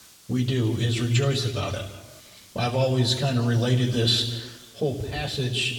we do is rejoice about it. I've always kind of related this whole passage